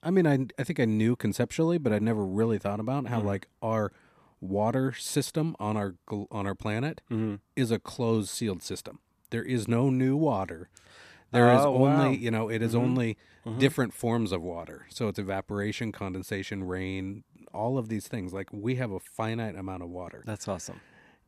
I mean I I think I knew conceptually but I'd never really thought about how mm-hmm. like our water system on our gl- on our planet mm-hmm. is a closed sealed system there is no new water there oh, is only wow. you know it is mm-hmm. only mm-hmm. different forms of water so it's evaporation condensation rain all of these things, like we have a finite amount of water. That's awesome.